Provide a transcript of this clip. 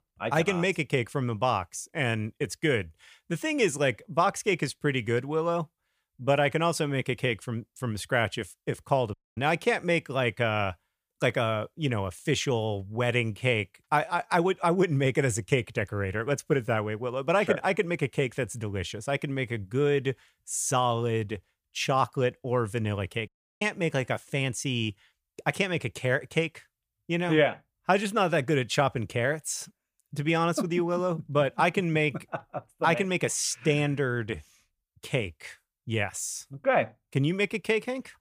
I, I can make a cake from the box and it's good. The thing is like box cake is pretty good, willow, but I can also make a cake from from scratch if if called upon. Now I can't make like a like a you know, official wedding cake i i, I would I wouldn't make it as a cake decorator. Let's put it that way, willow, but I can sure. I could make a cake that's delicious. I can make a good solid chocolate or vanilla cake. can't make like a fancy I can't make a carrot cake, you know, yeah. I'm just not that good at chopping carrots. To be honest with you, Willow, but I can make I can make a standard cake. Yes. Okay. Can you make a cake, Hank?